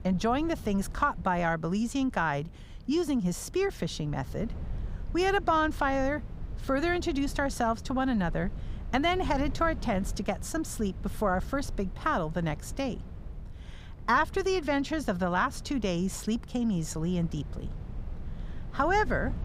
enjoying the things caught by our Belizean guide using his spear fishing method, we had a bonfire, further introduced ourselves to one another, and then headed to our tents to get some sleep before our first big paddle the next day. After the adventures of the last two days, sleep came easily and deeply. However,